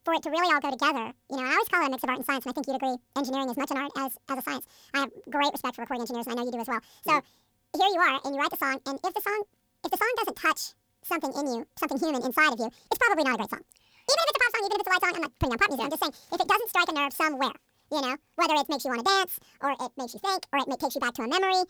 for it to really all go together you know and i always call it a mix of art and science and i think you'd agree engineering is much an art as as a science i have great respect for recording engineers and i know you do as well so mm-hmm. here you are and you write the song and if the song if the song doesn't touch something in you something human inside of you it's probably not a great song even if it's a pop song, even if it's a light song, I'm not putting down pop music. Yeah. I'm just saying, if it doesn't strike a nerve somewhere, you know, whether it makes you want to dance or it makes you think or it may- takes you back to a memory.